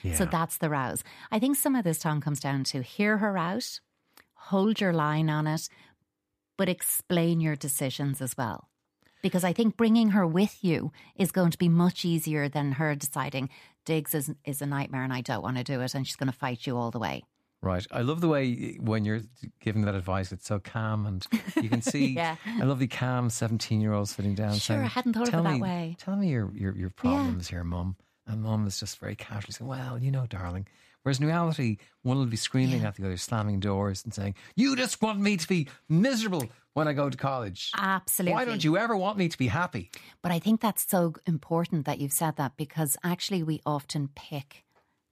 So that's the rouse. I think some of this time comes down to hear her out, hold your line on it, but explain your decisions as well. Because I think bringing her with you is going to be much easier than her deciding digs is, is a nightmare, and I don't want to do it, and she's going to fight you all the way. Right. I love the way when you're giving that advice, it's so calm and you can see yeah. a lovely, calm 17 year old sitting down. Sure, saying, I hadn't thought of it me, that way. Tell me your, your, your problems yeah. here, Mum. And Mum is just very casually saying, Well, you know, darling. Whereas in reality, one will be screaming yeah. at the other, slamming doors and saying, You just want me to be miserable when I go to college. Absolutely. Why don't you ever want me to be happy? But I think that's so important that you've said that because actually we often pick